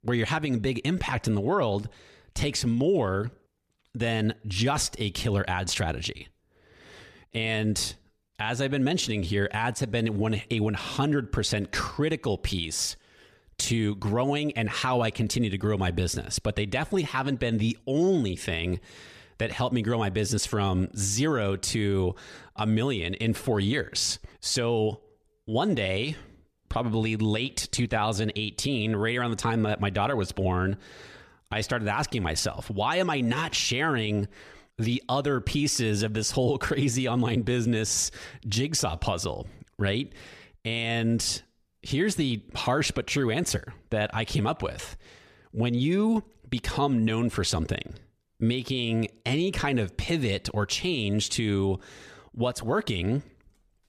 where you're having a big impact in the world, takes more than just a killer ad strategy. And as I've been mentioning here, ads have been a 100% critical piece to growing and how I continue to grow my business. But they definitely haven't been the only thing that helped me grow my business from zero to a million in four years. So one day, Probably late 2018, right around the time that my daughter was born, I started asking myself, why am I not sharing the other pieces of this whole crazy online business jigsaw puzzle? Right. And here's the harsh but true answer that I came up with when you become known for something, making any kind of pivot or change to what's working